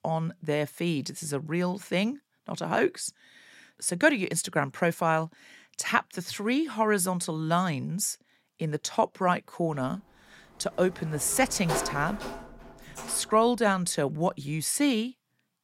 on their feed. This is a real thing, not a hoax. So go to your Instagram profile, tap the three horizontal lines in the top right corner to open the settings tab, scroll down to what you see.